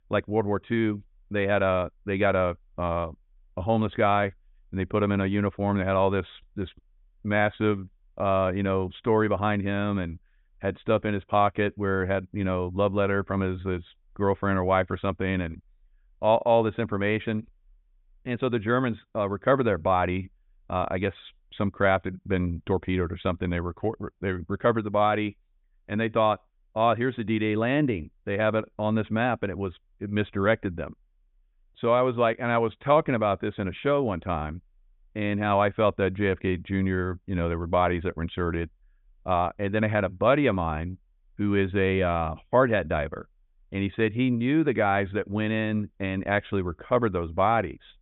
like World War II, they had a they got a a, a homeless guy and they put him in a uniform. They had all this this massive uh, you know story behind him and had stuff in his pocket where it had you know love letter from his, his girlfriend or wife or something and all, all this information and so the germans uh, recovered their body uh, i guess some craft had been torpedoed or something they, record, they recovered the body and they thought oh here's the d-day landing they have it on this map and it was it misdirected them so i was like and i was talking about this in a show one time and how i felt that jfk jr you know there were bodies that were inserted uh, and then I had a buddy of mine who is a uh, hard hat diver, and he said he knew the guys that went in and actually recovered those bodies,